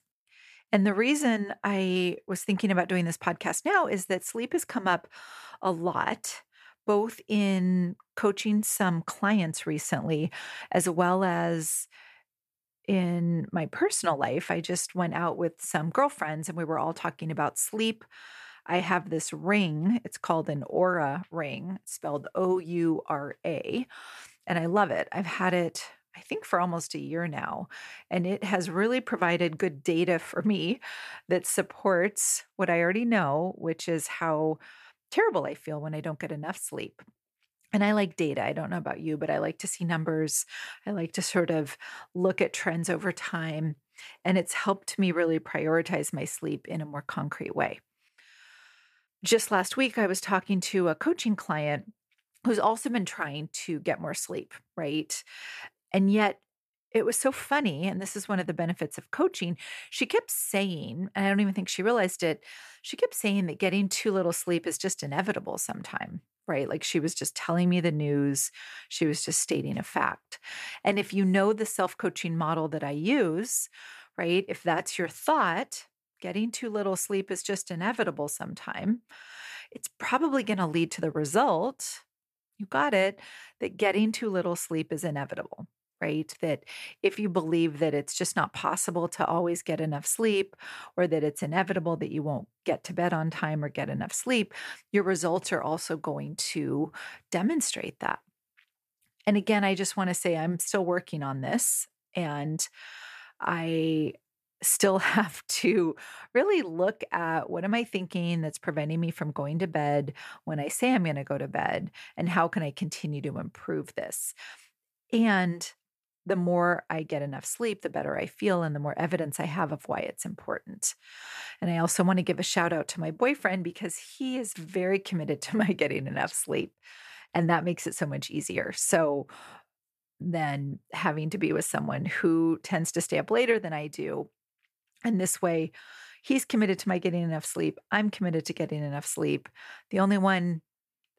And the reason I was thinking about doing this podcast now is that sleep has come up a lot, both in coaching some clients recently, as well as in my personal life. I just went out with some girlfriends and we were all talking about sleep. I have this ring. It's called an aura ring, spelled O U R A. And I love it. I've had it, I think, for almost a year now. And it has really provided good data for me that supports what I already know, which is how terrible I feel when I don't get enough sleep. And I like data. I don't know about you, but I like to see numbers. I like to sort of look at trends over time. And it's helped me really prioritize my sleep in a more concrete way. Just last week I was talking to a coaching client who's also been trying to get more sleep, right? And yet it was so funny and this is one of the benefits of coaching, she kept saying, and I don't even think she realized it, she kept saying that getting too little sleep is just inevitable sometime, right? Like she was just telling me the news, she was just stating a fact. And if you know the self-coaching model that I use, right? If that's your thought, Getting too little sleep is just inevitable sometime. It's probably going to lead to the result, you got it, that getting too little sleep is inevitable, right? That if you believe that it's just not possible to always get enough sleep, or that it's inevitable that you won't get to bed on time or get enough sleep, your results are also going to demonstrate that. And again, I just want to say I'm still working on this and I still have to really look at what am i thinking that's preventing me from going to bed when i say i'm going to go to bed and how can i continue to improve this and the more i get enough sleep the better i feel and the more evidence i have of why it's important and i also want to give a shout out to my boyfriend because he is very committed to my getting enough sleep and that makes it so much easier so then having to be with someone who tends to stay up later than i do and this way, he's committed to my getting enough sleep. I'm committed to getting enough sleep. The only one